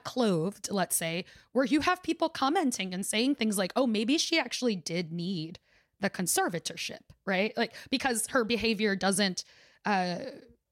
clothed, let's say, where you have people commenting and saying things like, oh maybe she actually did need the conservatorship, right? like because her behavior doesn't, uh,